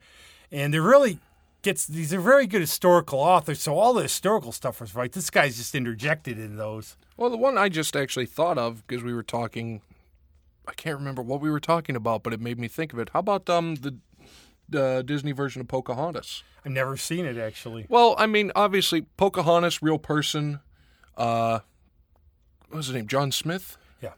And they're really, gets, these are very good historical authors. So all the historical stuff was right. This guy's just interjected in those. Well, the one I just actually thought of, because we were talking, I can't remember what we were talking about, but it made me think of it. How about um the. Uh, Disney version of Pocahontas. I've never seen it actually. Well, I mean, obviously, Pocahontas, real person. Uh, what was his name? John Smith? Yeah.